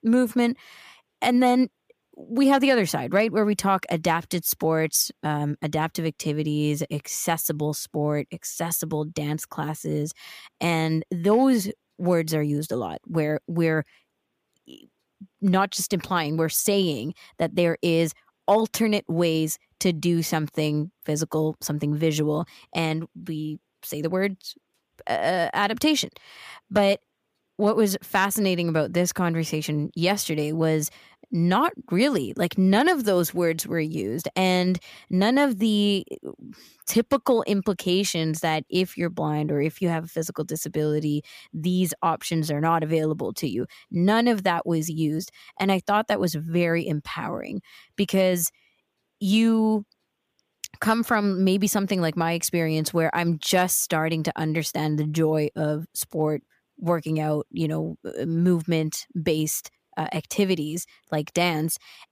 movement. And then we have the other side, right, where we talk adapted sports, um, adaptive activities, accessible sport, accessible dance classes, and those... Words are used a lot where we're not just implying, we're saying that there is alternate ways to do something physical, something visual, and we say the words uh, adaptation. But what was fascinating about this conversation yesterday was not really, like, none of those words were used, and none of the typical implications that if you're blind or if you have a physical disability, these options are not available to you. None of that was used. And I thought that was very empowering because you come from maybe something like my experience where I'm just starting to understand the joy of sport working out you know movement based uh, activities like dance